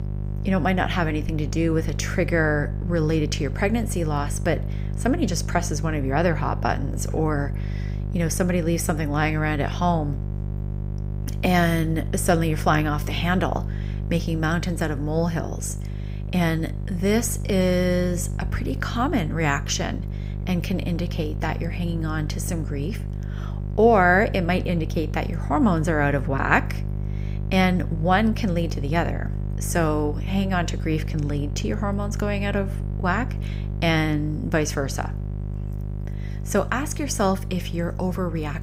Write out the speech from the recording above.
you know it might not have anything to do with a trigger related to your pregnancy loss but Somebody just presses one of your other hot buttons or you know somebody leaves something lying around at home and suddenly you're flying off the handle making mountains out of molehills and this is a pretty common reaction and can indicate that you're hanging on to some grief or it might indicate that your hormones are out of whack and one can lead to the other so, hang-on to grief can lead to your hormones going out of whack and vice versa. So, ask yourself if you're